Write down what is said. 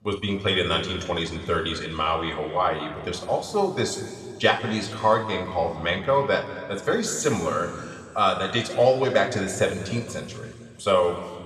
was being played in the 1920s and 30s in Maui, Hawaii. But there's also this Japanese card game called Manko that, that's very similar, uh, that dates all the way back to the 17th century. So